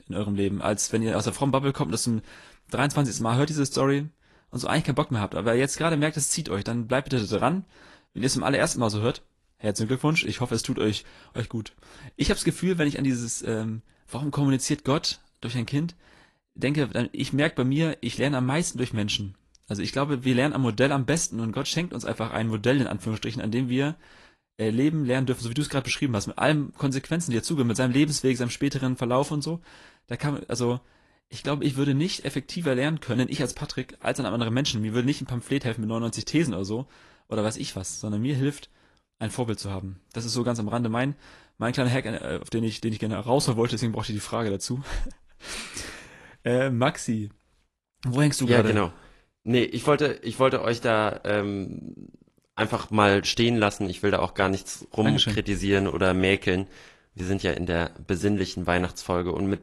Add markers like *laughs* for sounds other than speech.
in eurem Leben, als wenn ihr aus der Fromm-Bubble kommt und das zum 23. Mal hört diese Story. Und so eigentlich keinen Bock mehr habt, aber jetzt gerade merkt, es zieht euch, dann bleibt bitte dran. Wenn ihr es zum allerersten Mal so hört, herzlichen Glückwunsch. Ich hoffe, es tut euch euch gut. Ich habe das Gefühl, wenn ich an dieses, ähm, warum kommuniziert Gott durch ein Kind, denke, ich merke bei mir, ich lerne am meisten durch Menschen. Also ich glaube, wir lernen am Modell am besten und Gott schenkt uns einfach ein Modell, in Anführungsstrichen, an dem wir leben lernen dürfen, so wie du es gerade beschrieben hast, mit allen Konsequenzen, die er zugeben, mit seinem Lebensweg, seinem späteren Verlauf und so. Da kann also ich glaube, ich würde nicht effektiver lernen können. Ich als Patrick, als ein andere Menschen, mir würde nicht ein Pamphlet helfen mit 99 Thesen oder so, oder weiß ich was, sondern mir hilft ein Vorbild zu haben. Das ist so ganz am Rande mein, mein kleiner Hack, auf den ich, den ich gerne raus wollte. Deswegen brauchte ich die Frage dazu. *laughs* äh, Maxi, wo hängst du ja, gerade? Ja, genau. Nee, ich wollte, ich wollte euch da ähm, einfach mal stehen lassen. Ich will da auch gar nichts rumkritisieren oder mäkeln. Wir sind ja in der besinnlichen Weihnachtsfolge und mit